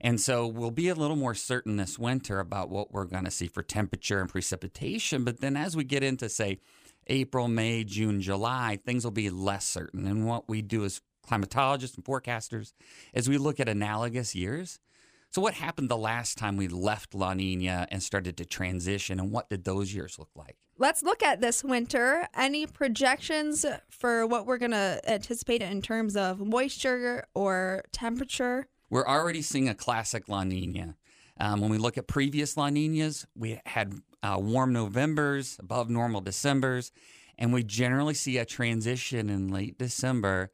And so, we'll be a little more certain this winter about what we're going to see for temperature and precipitation. But then, as we get into, say, April, May, June, July, things will be less certain. And what we do as climatologists and forecasters is we look at analogous years. So, what happened the last time we left La Nina and started to transition, and what did those years look like? Let's look at this winter. Any projections for what we're going to anticipate in terms of moisture or temperature? We're already seeing a classic La Nina. Um, when we look at previous La Ninas, we had uh, warm Novembers, above normal Decembers, and we generally see a transition in late December.